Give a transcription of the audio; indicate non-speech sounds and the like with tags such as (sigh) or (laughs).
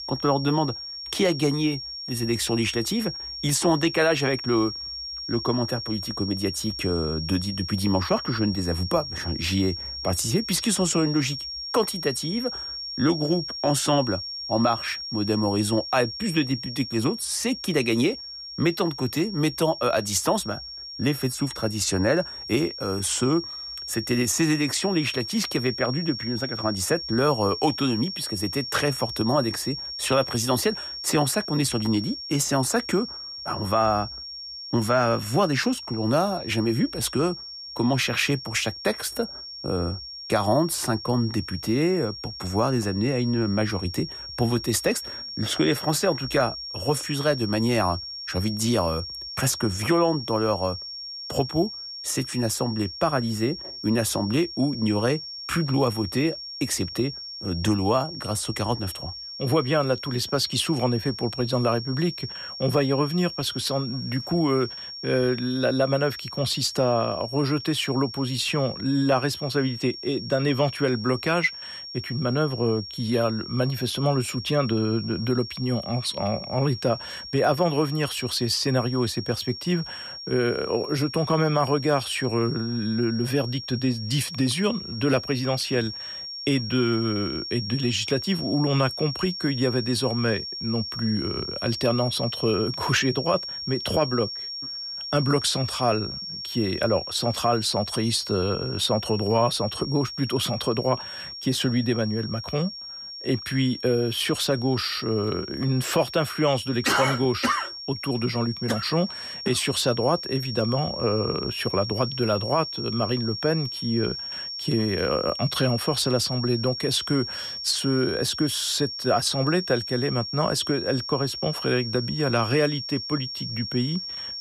Quand on leur demande qui a gagné, des élections législatives. Ils sont en décalage avec le, le commentaire politico-médiatique de, de, depuis dimanche soir, que je ne désavoue pas, j'y ai participé, puisqu'ils sont sur une logique quantitative. Le groupe Ensemble, En Marche, Modem Horizon, a plus de députés que les autres. C'est qu'il a gagné, mettant de côté, mettant à distance ben, l'effet de souffle traditionnel et euh, ce. C'était ces élections législatives qui avaient perdu depuis 1997 leur autonomie puisqu'elles étaient très fortement indexées sur la présidentielle. C'est en ça qu'on est sur l'inédit et c'est en ça que ben, on, va, on va voir des choses que l'on n'a jamais vues parce que comment chercher pour chaque texte euh, 40, 50 députés pour pouvoir les amener à une majorité pour voter ce texte. Ce que les Français en tout cas refuseraient de manière, j'ai envie de dire euh, presque violente dans leurs euh, propos. C'est une assemblée paralysée, une assemblée où il n'y aurait plus de loi à voter, excepté deux lois grâce au 49.3. On voit bien là tout l'espace qui s'ouvre, en effet, pour le président de la République. On va y revenir parce que, sans, du coup, euh, euh, la, la manœuvre qui consiste à rejeter sur l'opposition la responsabilité d'un éventuel blocage est une manœuvre qui a manifestement le soutien de, de, de l'opinion en, en, en l'État. Mais avant de revenir sur ces scénarios et ces perspectives, euh, jetons quand même un regard sur le, le verdict des, des urnes de la présidentielle et de et de législatives où l'on a compris qu'il y avait désormais non plus euh, alternance entre gauche et droite mais trois blocs un bloc central qui est alors central centriste centre euh, droit centre gauche plutôt centre droit qui est celui d'Emmanuel Macron et puis euh, sur sa gauche euh, une forte influence de l'extrême gauche (laughs) autour de Jean-Luc Mélenchon et sur sa droite, évidemment, euh, sur la droite de la droite, Marine Le Pen qui, euh, qui est entrée en force à l'Assemblée. Donc est-ce que, ce, est-ce que cette Assemblée telle qu'elle est maintenant, est-ce qu'elle correspond, Frédéric Dabi, à la réalité politique du pays